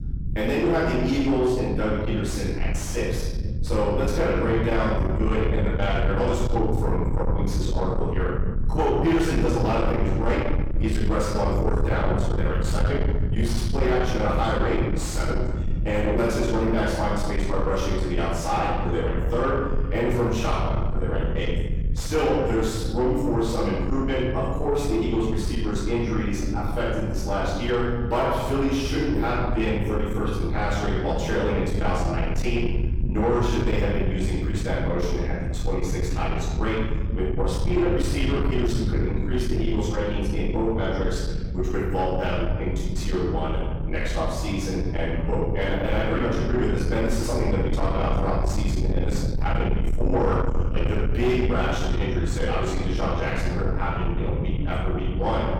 And then you have the Eagles and Doug Peterson at sixth. So let's kind of break down the good and the bad here, and I'll just quote from from Winx's article here. "Quote: Peterson does a lot of things right. He's aggressive on fourth downs, where they rank second. Uses play action at a higher rate, seventh, and lets his running backs find space by rushing to the outside, where they rank third, and from shotgun, where they ranked eighth. Still, there's room for some improvement. Of course, the Eagles' receivers' injuries affected this last year, but Philly shouldn't have been 31st in pass rate while trailing in 2019." Nor should they have been using pre snap motion at the 26th highest rate. With more speed at receiver, Peterson could increase the Eagles' rankings in both metrics, which would vault them into tier one next offseason. End mm-hmm. quote. And and I pretty much agree with this, Ben. This is something that we talked about throughout the season, and this happened before like the big rash of injuries hit. Obviously, Deshaun Jackson hurt, happened you know week after week one,